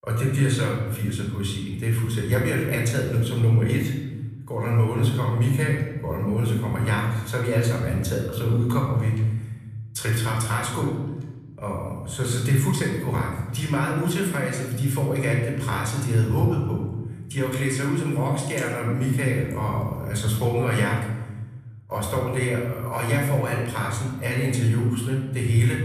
Og det bliver så 80'er poesien. Det er fuldstændig. Jeg bliver antaget som nummer et. Går der en måned, så kommer Michael. Går der en måned, så kommer Jak. Så er vi alle sammen antaget. Så udkommer vi trip, trap, træsko. Og, så, så, det er fuldstændig korrekt. De er meget utilfredse, for de får ikke alt det presse, de havde håbet på. De har jo klædt sig ud som rockstjerner, Michael og altså Strunge og Jak, og står der, og jeg får alt pressen, alle interviewsene, det hele,